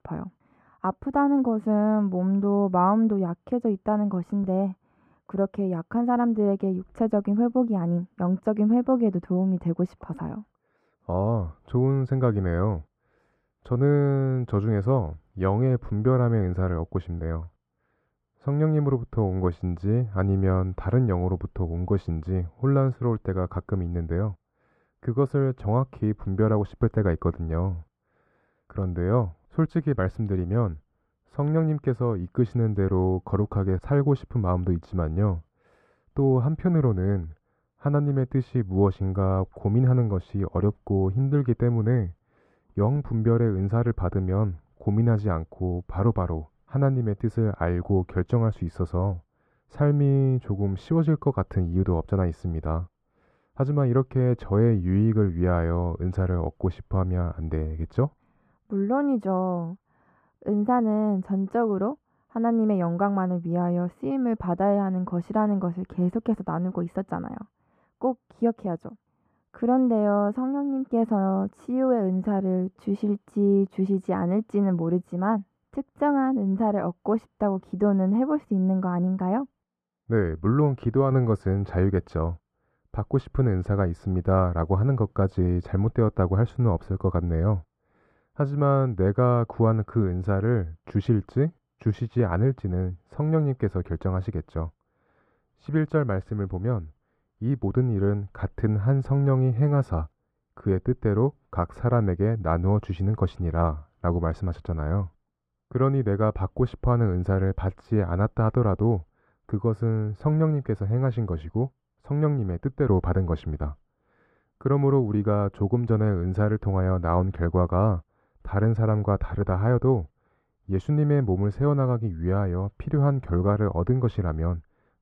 아프다는 것은 몸도 마음도 약해져 있다는 것인데. 그렇게 약한 사람들에게 육체적인 회복이 아닌 영적인 회복에도 도움이 되고 싶어서요. 아, 좋은 생각이네요. 저는 저 중에서 영의 분별함의 은사를 얻고 싶네요. 성령님으로부터 온 것인지 아니면 다른 영으로부터 온 것인지 혼란스러울 때가 가끔 있는데요. 그것을 정확히 분별하고 싶을 때가 있거든요. 그런데요. 솔직히 말씀드리면 성령님께서 이끄시는 대로 거룩하게 살고 싶은 마음도 있지만요. 또 한편으로는 하나님의 뜻이 무엇인가 고민하는 것이 어렵고 힘들기 때문에 영분별의 은사를 받으면 고민하지 않고 바로바로 바로 하나님의 뜻을 알고 결정할 수 있어서 삶이 조금 쉬워질 것 같은 이유도 없잖아 있습니다. 하지만 이렇게 저의 유익을 위하여 은사를 얻고 싶어 하면 안 되겠죠? 물론이죠. 은사는 전적으로 하나님의 영광만을 위하여 쓰임을 받아야 하는 것이라는 것을 계속해서 나누고 있었잖아요. 꼭 기억해야죠. 그런데요, 성령님께서 치유의 은사를 주실지 주시지 않을지는 모르지만, 특정한 은사를 얻고 싶다고 기도는 해볼 수 있는 거 아닌가요? 네, 물론 기도하는 것은 자유겠죠. 받고 싶은 은사가 있습니다라고 하는 것까지 잘못되었다고 할 수는 없을 것 같네요. 하지만 내가 구한 그 은사를 주실지 주시지 않을지는 성령님께서 결정하시겠죠. 11절 말씀을 보면, 이 모든 일은 같은 한 성령이 행하사 그의 뜻대로 각 사람에게 나누어 주시는 것이니라 라고 말씀하셨잖아요. 그러니 내가 받고 싶어 하는 은사를 받지 않았다 하더라도 그것은 성령님께서 행하신 것이고 성령님의 뜻대로 받은 것입니다. 그러므로 우리가 조금 전에 은사를 통하여 나온 결과가 다른 사람과 다르다 하여도 예수님의 몸을 세워나가기 위하여 필요한 결과를 얻은 것이라면